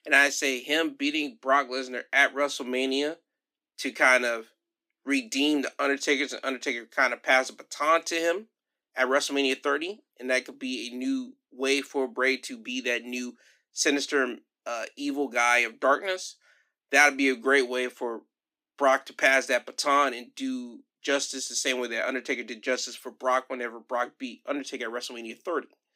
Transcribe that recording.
And I say him beating Brock Lesnar at WrestleMania to kind of redeem the Undertaker's and Undertaker kind of pass a baton to him at WrestleMania 30. And that could be a new way for Bray to be that new sinister uh, evil guy of darkness. That'd be a great way for Brock to pass that baton and do justice the same way that Undertaker did justice for Brock whenever Brock beat Undertaker at WrestleMania 30.